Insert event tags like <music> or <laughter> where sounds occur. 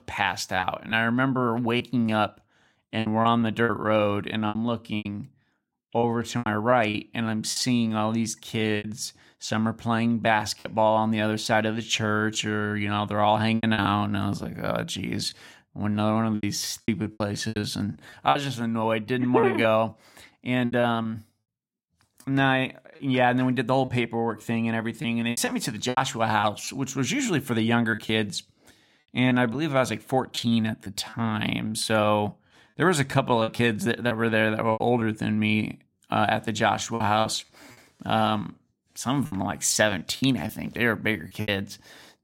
passed out, and I remember waking up, and we're on the dirt road, and I'm looking over to my right, and I'm seeing all these kids. Some are playing basketball on the other side of the church or, you know, they're all hanging out. And I was like, oh geez. I want another one of these stupid places. And I was just annoyed. Didn't want <laughs> to go. And um and I yeah, and then we did the whole paperwork thing and everything. And they sent me to the Joshua House, which was usually for the younger kids. And I believe I was like fourteen at the time. So there was a couple of kids that, that were there that were older than me, uh, at the Joshua House. Um some of them are like 17, I think. They are bigger kids,